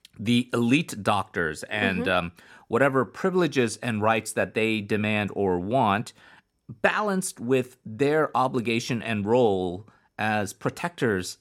the elite doctors and mm-hmm. um, whatever privileges and rights that they demand or want balanced with their obligation and role as protectors